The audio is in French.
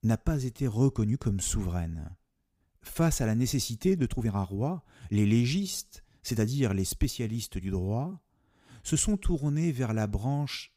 n'a pas été reconnue comme souveraine Face à la nécessité de trouver un roi, les légistes, c'est-à-dire les spécialistes du droit, se sont tournés vers la branche